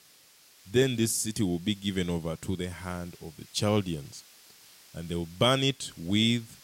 then this city will be given over to the hand of the Chaldeans, and they will burn it with